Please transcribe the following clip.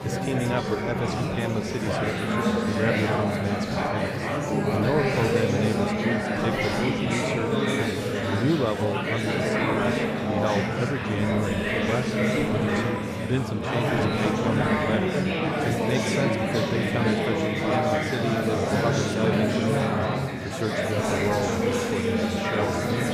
is teaming up with FSU Panama City so that researchers can grab their fins, masks and tanks. The NOAA program enables students to take their ocean research to a new level under the sea. It is to be held every January in Key West, but there's some, been some changes and Bay County will benefit. And it makes sense because Bay County, especially Panama City, is the hub of diving and ocean research throughout the world. This, according to Michelle Zin-